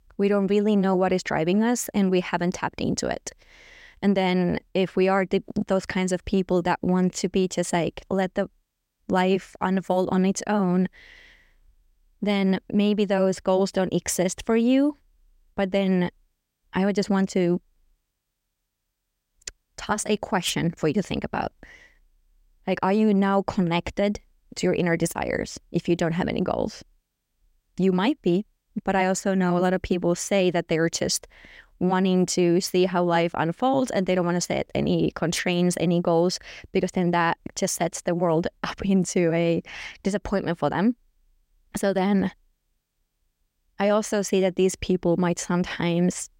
We don't really know what is driving us and we haven't tapped into it. And then, if we are the, those kinds of people that want to be just like let the life unfold on its own, then maybe those goals don't exist for you. But then, I would just want to toss a question for you to think about. Like, are you now connected to your inner desires if you don't have any goals? You might be, but I also know a lot of people say that they're just wanting to see how life unfolds and they don't want to set any constraints, any goals, because then that just sets the world up into a disappointment for them. So then I also see that these people might sometimes